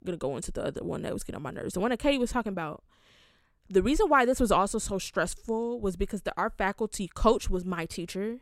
gonna go into the other one that was getting on my nerves. The one that Katie was talking about. The reason why this was also so stressful was because the art faculty coach was my teacher,